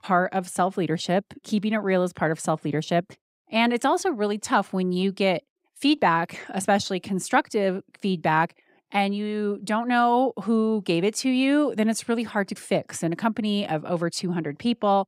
part of self leadership. Keeping it real is part of self leadership. And it's also really tough when you get feedback especially constructive feedback and you don't know who gave it to you then it's really hard to fix in a company of over 200 people